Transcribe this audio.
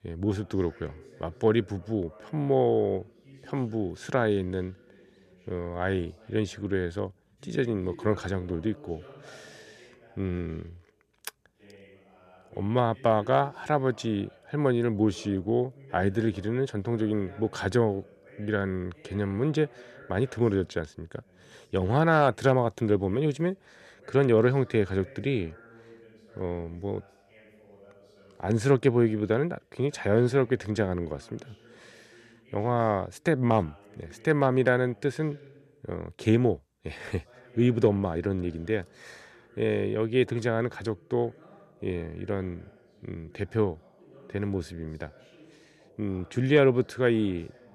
모습도 그렇고요 맞벌이 부부, 편모, 편부, 슬하에 있는 어, 아이 이런 식으로 해서 찢어진 뭐 그런 가정들도 있고 음 엄마 아빠가 할아버지 할머니를 모시고 아이들을 기르는 전통적인 뭐 가족이란 개념 문제 많이 드물어졌지 않습니까? 영화나 드라마 같은 걸 보면 요즘에 그런 여러 형태의 가족들이 어뭐안쓰럽게 보이기보다는 굉장히 자연스럽게 등장하는 것 같습니다. 영화 스텝맘, 스텝맘이라는 뜻은 계모, 어, 의붓엄마 이런 얘기인데 예, 여기에 등장하는 가족도 예, 이런 음, 대표되는 모습입니다. 음~ 줄리아 로버트가 이~